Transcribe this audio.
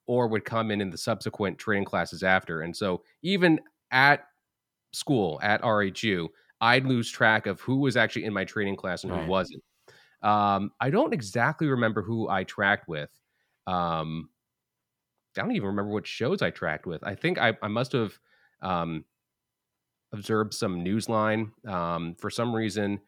or would come in in the subsequent training classes after and so even at school at rhu i'd lose track of who was actually in my training class and who oh. wasn't um, I don't exactly remember who I tracked with. Um, I don't even remember what shows I tracked with. I think I, I must have um, observed some newsline um for some reason